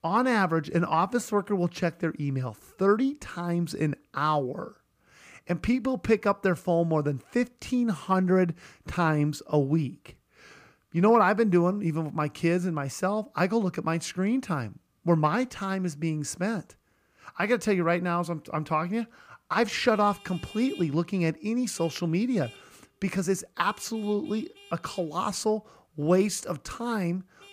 On average, an office worker will check their email 30 times an hour, and people pick up their phone more than 1,500 times a week. You know what I've been doing, even with my kids and myself? I go look at my screen time, where my time is being spent. I gotta tell you right now, as I'm, I'm talking to you, I've shut off completely looking at any social media. Because it's absolutely a colossal waste of time